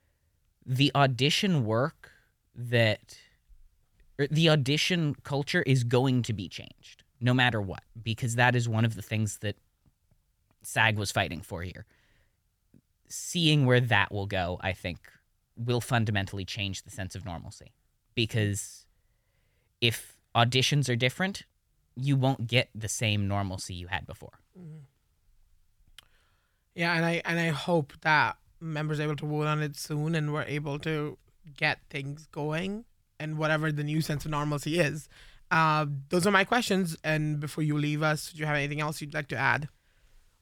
the audition work that or the audition culture is going to be changed no matter what because that is one of the things that sag was fighting for here seeing where that will go i think will fundamentally change the sense of normalcy because if auditions are different you won't get the same normalcy you had before mm-hmm. yeah and i and i hope that members able to vote on it soon and we're able to get things going and whatever the new sense of normalcy is. Uh those are my questions. And before you leave us, do you have anything else you'd like to add?